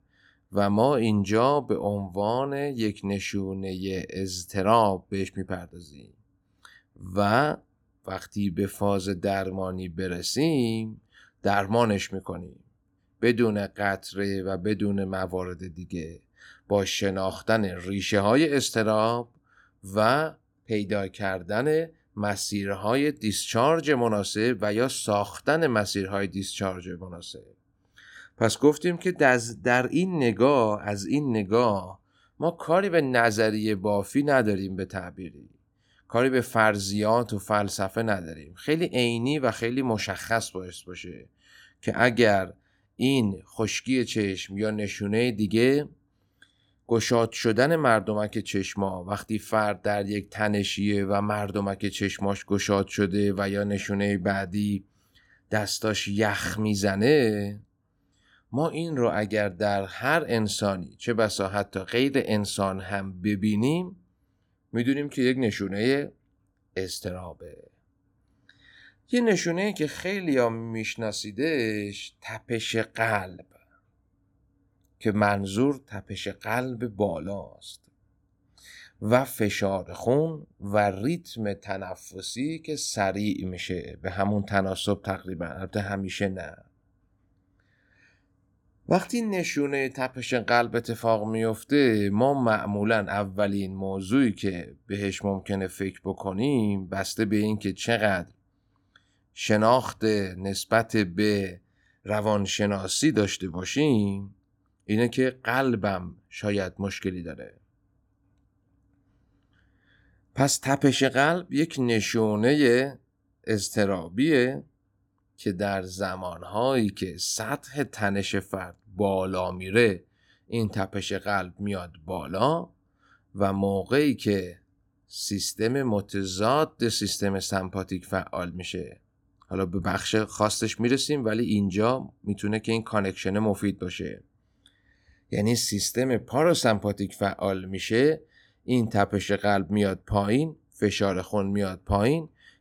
و ما اینجا به عنوان یک نشونه اضطراب بهش میپردازیم و وقتی به فاز درمانی برسیم درمانش میکنیم بدون قطره و بدون موارد دیگه با شناختن ریشه های استراب و پیدا کردن مسیرهای دیسچارج مناسب و یا ساختن مسیرهای دیسچارج مناسب پس گفتیم که در این نگاه از این نگاه ما کاری به نظریه بافی نداریم به تعبیری کاری به فرضیات و فلسفه نداریم خیلی عینی و خیلی مشخص باعث باشه که اگر این خشکی چشم یا نشونه دیگه گشاد شدن مردمک چشما وقتی فرد در یک تنشیه و مردمک چشماش گشاد شده و یا نشونه بعدی دستاش یخ میزنه ما این رو اگر در هر انسانی چه بسا حتی غیر انسان هم ببینیم میدونیم که یک نشونه استرابه یه نشونه که خیلی میشناسیدهش تپش قلب که منظور تپش قلب بالا است و فشار خون و ریتم تنفسی که سریع میشه به همون تناسب تقریبا البته همیشه نه وقتی نشونه تپش قلب اتفاق میفته ما معمولا اولین موضوعی که بهش ممکنه فکر بکنیم بسته به اینکه چقدر شناخت نسبت به روانشناسی داشته باشیم اینه که قلبم شاید مشکلی داره پس تپش قلب یک نشونه استرابیه که در زمانهایی که سطح تنش فرد بالا میره این تپش قلب میاد بالا و موقعی که سیستم متضاد سیستم سمپاتیک فعال میشه حالا به بخش خاصش میرسیم ولی اینجا میتونه که این کانکشن مفید باشه یعنی سیستم پاراسمپاتیک فعال میشه این تپش قلب میاد پایین فشار خون میاد پایین